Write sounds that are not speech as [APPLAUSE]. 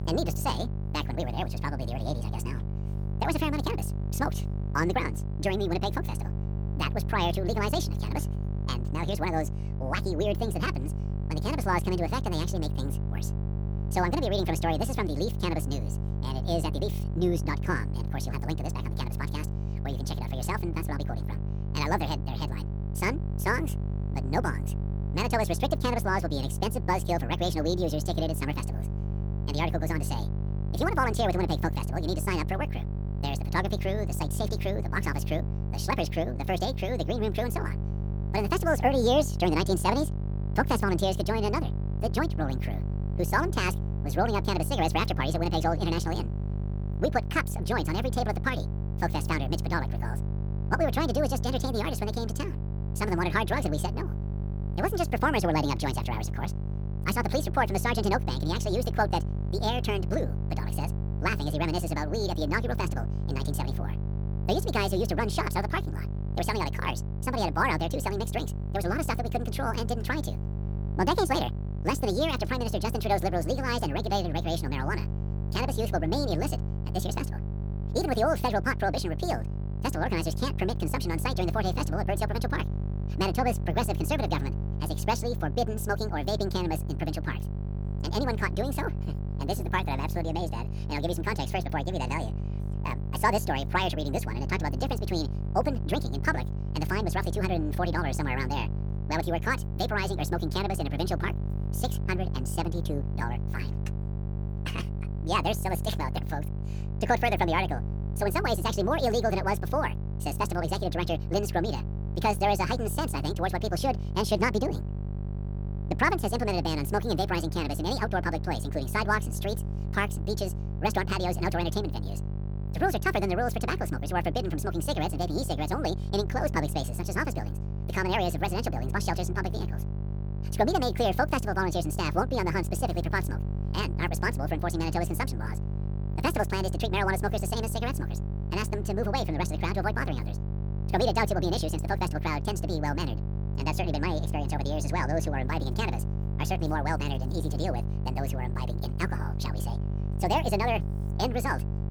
And needless to say, back when we were there, which was probably the early 80s, I guess now, there was a fair amount of cannabis smoked on the grounds during the winnipeg folk festival that was prior to legalization of cannabis and now here's one of those wacky weird things that happens when the cannabis laws come into effect and they actually make things worse so i'm going to be reading from a story this is from the leaf cannabis news and it is at the and of course you'll have the link to this back on the cannabis podcast where you can check it out for yourself and that's what i'll be quoting from and I love their, head, their headline Sun, Songs, but No Bongs. Manitoba's restrictive cannabis laws will be an expensive buzzkill for recreational weed users ticketed at summer festivals. And the article goes on to say If you want to volunteer with the Winnipeg Folk Festival, you need to sign up for a work crew. There's the photography crew, the site safety crew, the box office crew, the schleppers crew, the first aid crew, the green room crew, and so on but in the festival's early years during the 1970s folkfest volunteers could join another the joint rolling crew whose solemn task was rolling up cannabis cigarettes for after parties at winnipeg's old international inn. we put cups of joints on every table at the party folkfest founder mitch podolak recalls what we were trying to do was just entertain the artists when they came to town some of them wanted hard drugs and we said no. It wasn't just performers who were lighting up joints after hours, of course. I saw the police report from a sergeant in Oakbank, and he actually used the quote that, The air turned blue, Podolik says, laughing as he reminisces about weed at the inaugural festival in 1974. There used to be guys who used to run shops out of the parking lot. They were selling out of cars. Somebody had a bar out there, too, selling mixed drinks. There was a lot of stuff that we couldn't control and didn't try to. Well, decades later, Less than a year after Prime Minister Justin Trudeau's Liberals legalized and regulated recreational marijuana, cannabis use will remain illicit at this year's festival. Even with the old federal pot prohibition repealed, festival organizers can't permit consumption on site during the Fort Hay Festival at Birds Hill Provincial Park. Manitoba's progressive conservative government has expressly forbidden smoking or vaping cannabis in provincial parks and anyone caught doing so. [LAUGHS] and this is the part that i'm absolutely amazed at. and i'll give you some context first before i give you that value. Um, i saw this story prior to reading this one, and it talked about the difference between open drinking in public, and the fine was roughly $240 somewhere around there. well, if you were caught vaporizing or smoking cannabis in a provincial park, $672 fine. [LAUGHS] Yeah, there's still a stigma out there, folks. To quote further from the article, so in some ways it's actually more illegal than it was before, says Festival Executive Director Lynn Skromita, because there is a heightened sense, I think, towards what people should and should not be doing. The province has implemented a ban on smoking and vaporizing cannabis in any outdoor public place, including sidewalks and streets, parks and beaches, restaurant patios, and outdoor entertainment venues. The rules are tougher than the rules for tobacco smokers who are forbidden from smoking cigarettes and vaping e-cigarettes only in enclosed public spaces such as office buildings, the common areas of residential buildings, bus shelters and public vehicles. Scromita made clear folk festival volunteers and staff won't be on the hunt specifically for pot smoke and aren't responsible for enforcing Manitoba's consumption laws. The festival's plan is to treat marijuana smokers the same as cigarette smokers and ask them to move away from the rest of the crowd to avoid bothering others scromita doubts it will be an issue since the folk festival crowd tends to be well-mannered and that's certainly been my experience over the years as well those who are imbibing in cannabis are certainly more well-mannered and easy to deal with than those who are imbibing in alcohol shall we say so there is another end result